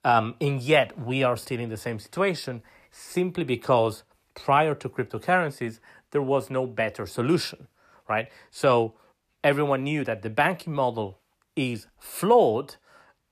Um, and yet we are still in the same situation simply because prior to cryptocurrencies, there was no better solution, right? So everyone knew that the banking model is flawed